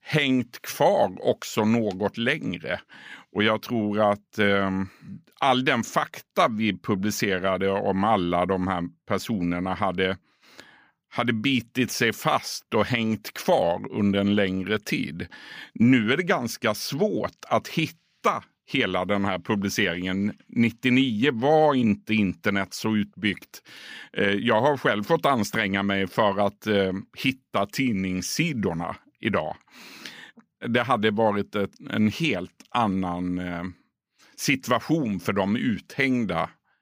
hängt kvar också något längre. Och jag tror att all den fakta vi publicerade om alla de här personerna hade hade bitit sig fast och hängt kvar under en längre tid. Nu är det ganska svårt att hitta hela den här publiceringen. 99 var inte internet så utbyggt. Jag har själv fått anstränga mig för att hitta tidningssidorna idag. Det hade varit en helt annan situation för de uthängda